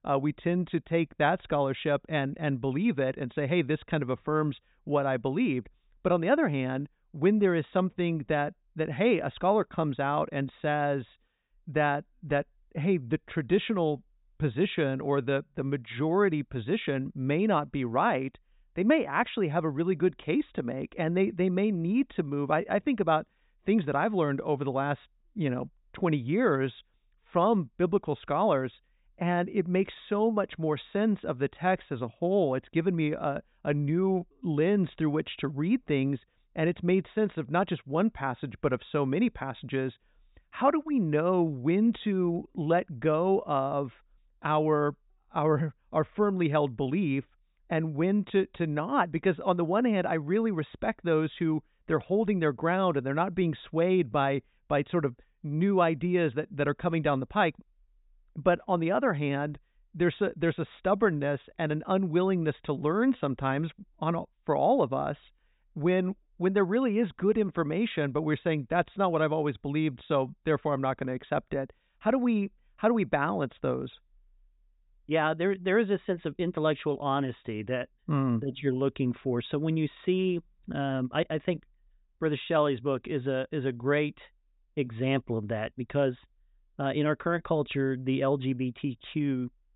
uh, we tend to take that scholarship and and believe it and say hey this kind of affirms what i believed but on the other hand when there is something that that hey a scholar comes out and says that that hey the traditional position or the the majority position may not be right they may actually have a really good case to make and they they may need to move i, I think about things that i've learned over the last you know 20 years from biblical scholars and it makes so much more sense of the text as a whole it's given me a a new lens through which to read things and it's made sense of not just one passage but of so many passages how do we know when to let go of our our our firmly held belief and when to to not because on the one hand i really respect those who they're holding their ground and they're not being swayed by by sort of new ideas that that are coming down the pike. But on the other hand, there's a there's a stubbornness and an unwillingness to learn sometimes on for all of us when when there really is good information, but we're saying that's not what I've always believed. So therefore, I'm not going to accept it. How do we how do we balance those? Yeah, there there is a sense of intellectual honesty that mm. that you're looking for. So when you see, um, I, I think. Brother Shelley's book is a, is a great example of that because, uh, in our current culture, the LGBTQ